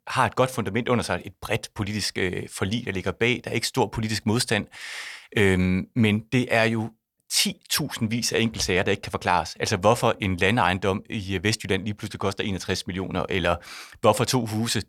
har et godt fundament under sig, et bredt politisk øh, forlig, der ligger bag. Der er ikke stor politisk modstand. Øhm, men det er jo 10.000 vis af enkelt sager, der ikke kan forklares. Altså hvorfor en landejendom i Vestjylland lige pludselig koster 61 millioner, eller hvorfor to huse,